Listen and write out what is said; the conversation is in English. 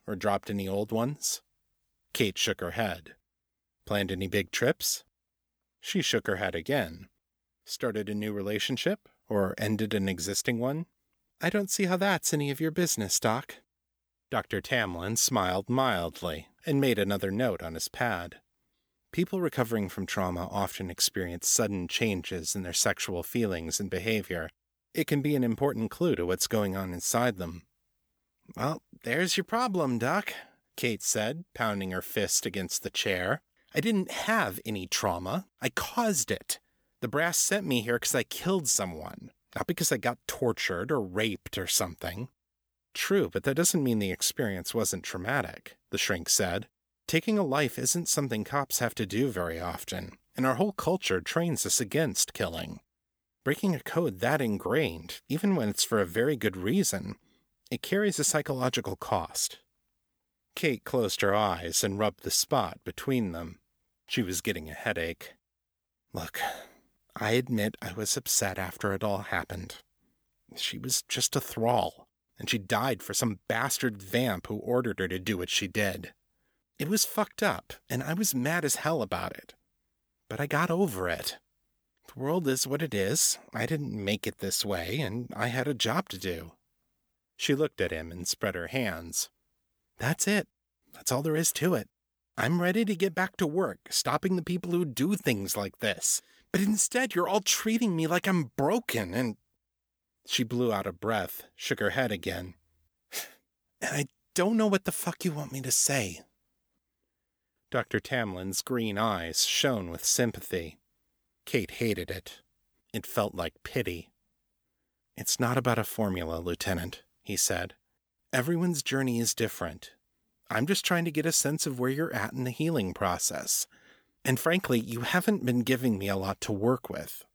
or dropped any old ones? Kate shook her head. Planned any big trips? She shook her head again. Started a new relationship? Or ended an existing one? I don't see how that's any of your business, Doc. Dr. Tamlin smiled mildly and made another note on his pad. People recovering from trauma often experience sudden changes in their sexual feelings and behavior. It can be an important clue to what's going on inside them. Well, there's your problem, Doc, Kate said, pounding her fist against the chair. I didn't have any trauma, I caused it. The brass sent me here cuz I killed someone. Not because I got tortured or raped or something. True, but that doesn't mean the experience wasn't traumatic. The shrink said, taking a life isn't something cops have to do very often, and our whole culture trains us against killing. Breaking a code that ingrained, even when it's for a very good reason, it carries a psychological cost. Kate closed her eyes and rubbed the spot between them. She was getting a headache. Look, I admit I was upset after it all happened. She was just a thrall, and she died for some bastard vamp who ordered her to do what she did. It was fucked up, and I was mad as hell about it. But I got over it. The world is what it is. I didn't make it this way, and I had a job to do. She looked at him and spread her hands. That's it. That's all there is to it. I'm ready to get back to work, stopping the people who do things like this. But instead, you're all treating me like I'm broken. And she blew out a breath, shook her head again. and I don't know what the fuck you want me to say. Dr. Tamlin's green eyes shone with sympathy. Kate hated it. It felt like pity. It's not about a formula, Lieutenant, he said. Everyone's journey is different. I'm just trying to get a sense of where you're at in the healing process. And frankly, you haven't been giving me a lot to work with.